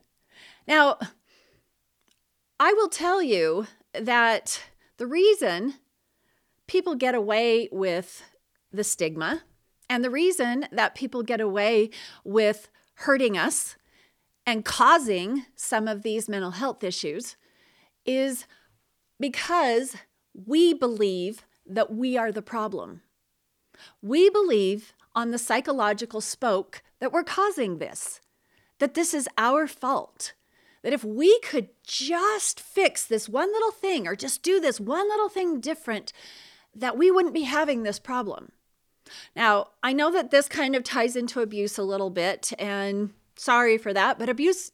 Now, I will tell you that the reason people get away with the stigma and the reason that people get away with hurting us and causing some of these mental health issues is because we believe that we are the problem. We believe on the psychological spoke that we're causing this. That this is our fault. That if we could just fix this one little thing or just do this one little thing different that we wouldn't be having this problem. Now, I know that this kind of ties into abuse a little bit and Sorry for that, but abuse